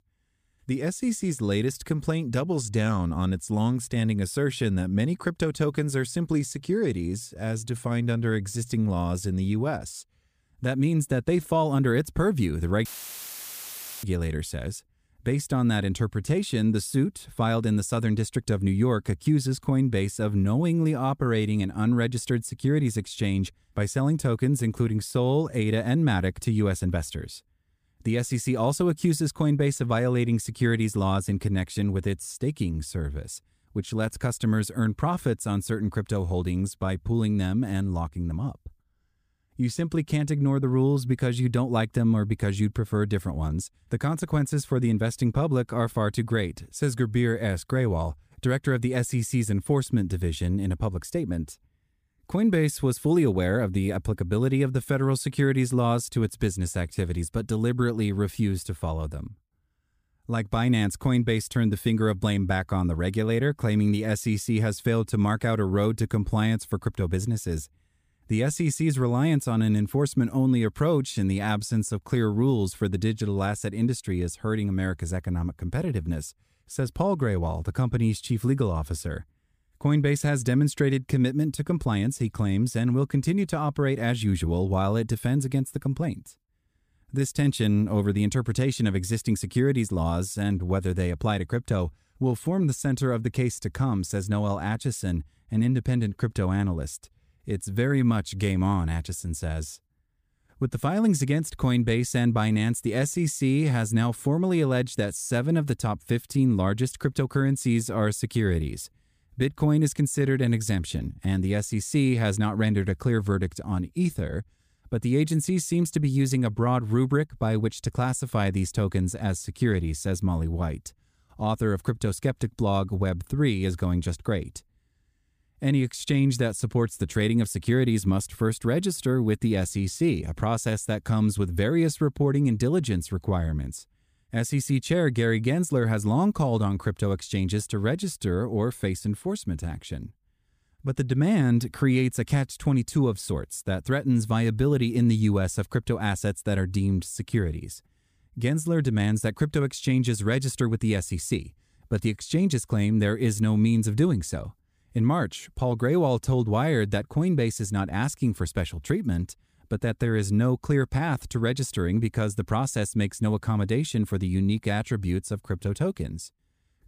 The SEC's latest complaint doubles down on its long-standing assertion that many crypto tokens are simply securities as defined under existing laws in the US. That means that they fall under its purview, the regulator says. Based on that interpretation, the suit, filed in the Southern District of New York, accuses Coinbase of knowingly operating an unregistered securities exchange by selling tokens including SOL, ADA, and Matic to U.S. investors. The SEC also accuses Coinbase of violating securities laws in connection with its staking service, which lets customers earn profits on certain crypto holdings by pooling them and locking them up you simply can't ignore the rules because you don't like them or because you'd prefer different ones the consequences for the investing public are far too great says gerber s graywall director of the sec's enforcement division in a public statement coinbase was fully aware of the applicability of the federal securities laws to its business activities but deliberately refused to follow them like binance coinbase turned the finger of blame back on the regulator claiming the sec has failed to mark out a road to compliance for crypto businesses the SEC's reliance on an enforcement-only approach in the absence of clear rules for the digital asset industry is hurting America's economic competitiveness, says Paul Graywall, the company's chief legal officer. Coinbase has demonstrated commitment to compliance, he claims, and will continue to operate as usual while it defends against the complaints. This tension over the interpretation of existing securities laws and whether they apply to crypto will form the center of the case to come, says Noel Atchison, an independent crypto analyst. It's very much game on, Atchison says. With the filings against Coinbase and Binance, the SEC has now formally alleged that 7 of the top 15 largest cryptocurrencies are securities. Bitcoin is considered an exemption, and the SEC has not rendered a clear verdict on Ether, but the agency seems to be using a broad rubric by which to classify these tokens as securities, says Molly White, author of Crypto Skeptic blog Web3 is going just great. Any exchange that supports the trading of securities must first register with the SEC, a process that comes with various reporting and diligence requirements. SEC Chair Gary Gensler has long called on crypto exchanges to register or face enforcement action. But the demand creates a catch-22 of sorts that threatens viability in the U.S. of crypto assets that are deemed securities. Gensler demands that crypto exchanges register with the SEC, but the exchanges claim there is no means of doing so. In March, Paul Greywall told Wired that Coinbase is not asking for special treatment, but that there is no clear path to registering because the process makes no accommodation for the unique attributes of crypto tokens.